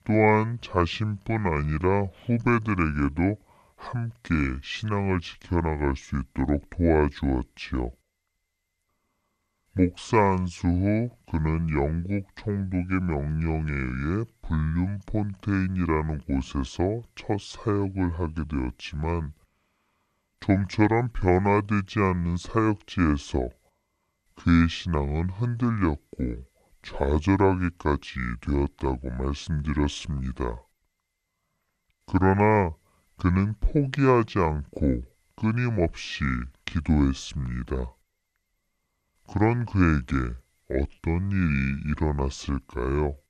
자신뿐 아니라 후배들에게도 함께 신앙을 지켜나갈 수 있도록 도와주었지요. 목사 안수 후 그는 영국 총독의 명령에 의해 블룸폰테인이라는 곳에서 첫 사역을 하게 되었지만. 좀처럼 변화되지 않는 사역지에서 그의 신앙은 흔들렸고 좌절하기까지 되었다고 말씀드렸습니다. 그러나 그는 포기하지 않고 끊임없이 기도했습니다. 그런 그에게 어떤 일이 일어났을까요?